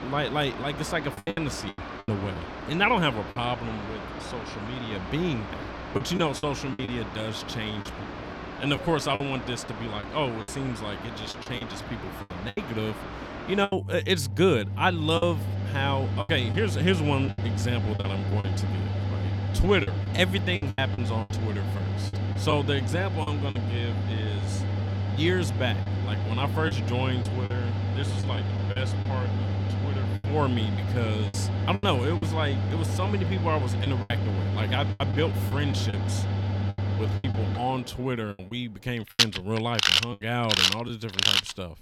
like like like it's like a fantasy in a way and i don't have a problem with social media being that but you know social media does change people and of course i don't want this to be like oh it seems like it just changes people for the negative you know it's good i love how okay here's here's one example that i'm going to give right twitter everything happens on twitter first so the example i'm going to give is years back like when i first joined twitter this was like the best part of twitter for me because i don't know it was like it was so many people i was interacting with like i, I built friendships with people on Twitter and we became friends in real life and hung out and all this different type of stuff.